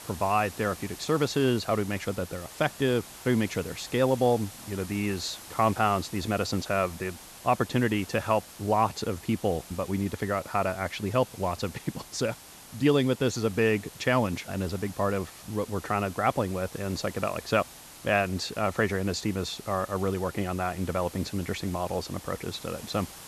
provide therapeutic services? How do we make sure that they're effective? How do we make sure they're scalable? You know, these compounds, these medicines have the opportunity to help lots of people but we need to figure out how to actually help lots of people so dealing with this is a big challenge and is a big part of what we're trying to grappling with in psychedelics So, and uh, frazier and his team is, are, are really working on that and developing some interesting models and approaches to that so i'm